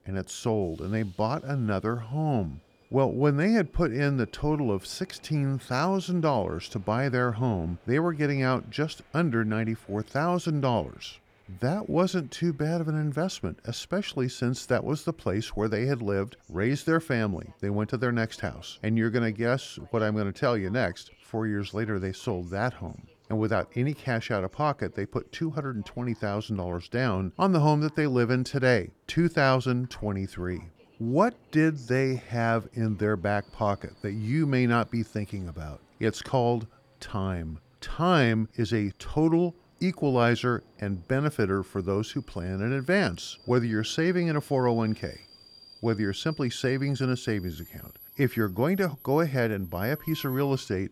and it sold and they bought another home. Well, when they had put in the total of $16,000 to buy their home, they were getting out just under $94,000. That wasn't too bad of an investment, especially since that was the place where they had lived, raised their family. They went to their next house. And you're going to guess what I'm going to tell you next. Four years later, they sold that home. And without any cash out of pocket, they put $220,000 down on the home that they live in today, 2023. What did they have in their back pocket that you may not be thinking about? It's called time. Time is a total equalizer and benefiter for those who plan in advance whether you're saving in a 401k whether you're simply savings in a savings account if you're going to go ahead and buy a piece of real